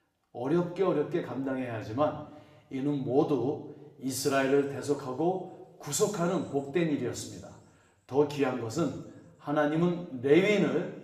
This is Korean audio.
어렵게 어렵게 감당해야 하지만 이는 모두 이스라엘을 대속하고 구속하는 복된 일이었습니다. 더 귀한 것은 하나님은 레위인을